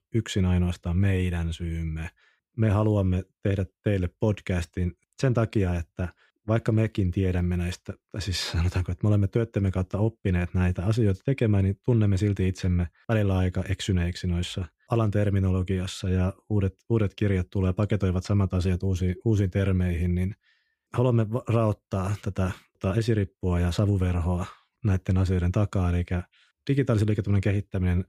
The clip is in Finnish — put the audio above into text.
yksin ainoastaan meidän syymme. Me haluamme tehdä teille podcastin sen takia, että vaikka mekin tiedämme näistä, tai siis sanotaanko, että me olemme työttömme kautta oppineet näitä asioita tekemään, niin tunnemme silti itsemme välillä aika eksyneiksi noissa alan terminologiassa, ja uudet, uudet kirjat tulee paketoivat samat asiat uusiin, uusiin termeihin, niin Haluamme rauttaa tätä, tätä esirippua ja savuverhoa näiden asioiden takaa, eli digitaalisen liiketoiminnan kehittäminen